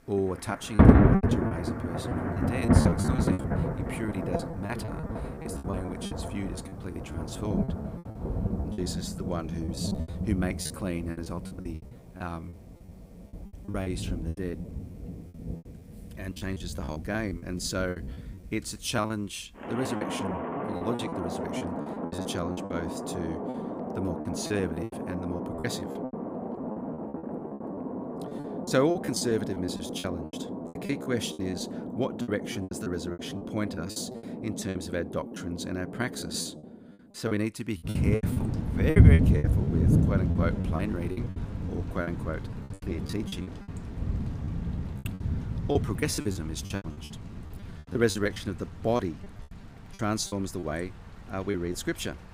or touching a dead body to raise a person from the dead. So it's not as if impurity doesn't matter. It's the way in which it's viewed is completely transformed. Jesus is the one who's, who makes clean and is ultimately um, raised from the dead and changes the whole game. And so it's a challenge. The resurrection or the logic of the resurrection is a challenge both to the more conservative and the more progressive. So all conservativeness is challenged. The key question is, what direction does the resurrection point us in terms of our doctrines and our praxis? So we need to be careful, very, very careful with quote unquote plain reading or quote unquote clear teaching. Or progressivism is challenged. The resurrection of the body transforms the way uh, we read scripture.